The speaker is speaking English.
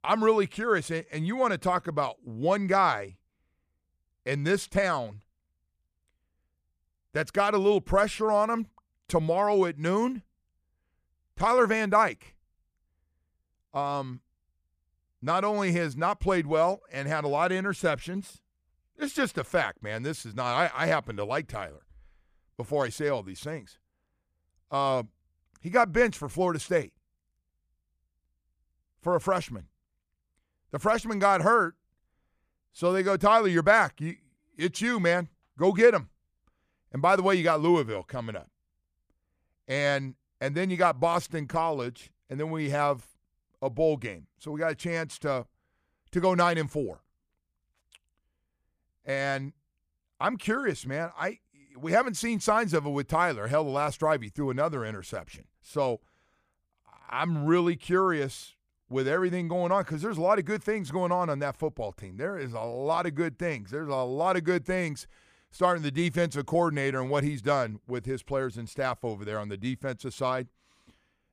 I'm really curious, and you want to talk about one guy in this town that's got a little pressure on him tomorrow at noon. Tyler Van Dyke. Um, not only has not played well and had a lot of interceptions. It's just a fact, man. This is not. I, I happen to like Tyler. Before I say all these things, uh, he got benched for Florida State for a freshman. The freshman got hurt, so they go Tyler. You're back. It's you, man. Go get him. And by the way, you got Louisville coming up, and and then you got Boston College, and then we have a bowl game. So we got a chance to to go nine and four. And I'm curious, man. I we haven't seen signs of it with Tyler. Hell, the last drive. He threw another interception. So I'm really curious. With everything going on, because there's a lot of good things going on on that football team. There is a lot of good things. There's a lot of good things starting the defensive coordinator and what he's done with his players and staff over there on the defensive side.